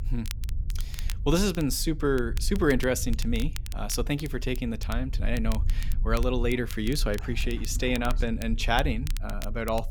well this has been super super interesting to me uh, so thank you for taking the time tonight I know we're a little later for you so I appreciate you staying no up and, and chatting uh, about all